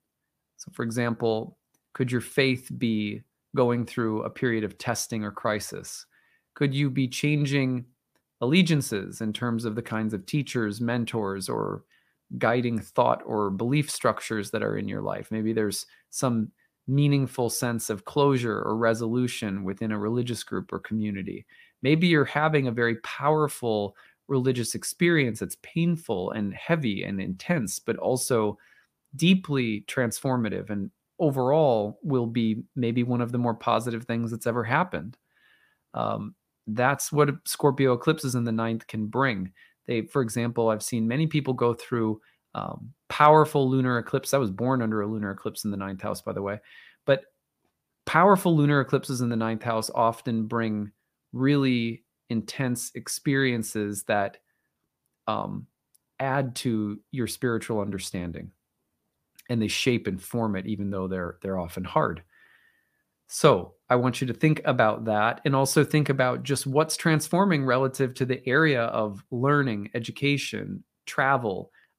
So, for example, could your faith be going through a period of testing or crisis? Could you be changing allegiances in terms of the kinds of teachers, mentors, or guiding thought or belief structures that are in your life? Maybe there's some meaningful sense of closure or resolution within a religious group or community. Maybe you're having a very powerful religious experience that's painful and heavy and intense, but also deeply transformative and overall will be maybe one of the more positive things that's ever happened. Um, that's what Scorpio eclipses in the ninth can bring. They, for example, I've seen many people go through um, powerful lunar eclipse. I was born under a lunar eclipse in the ninth house, by the way, but powerful lunar eclipses in the ninth house often bring really intense experiences that um, add to your spiritual understanding and they shape and form it, even though they're, they're often hard. So, I want you to think about that and also think about just what's transforming relative to the area of learning, education, travel,